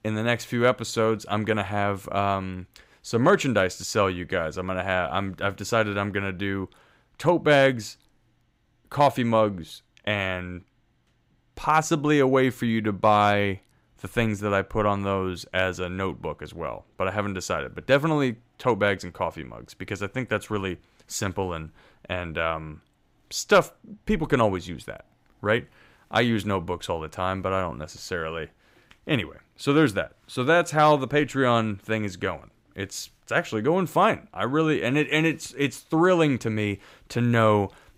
in the next few episodes, I'm gonna have um, some merchandise to sell you guys. I'm gonna have. I'm, I've decided I'm gonna do tote bags, coffee mugs, and possibly a way for you to buy the things that I put on those as a notebook as well. But I haven't decided. But definitely tote bags and coffee mugs because I think that's really simple and and. Um, Stuff people can always use that right? I use notebooks all the time, but I don't necessarily anyway so there's that so that's how the patreon thing is going it's It's actually going fine I really and it and it's it's thrilling to me to know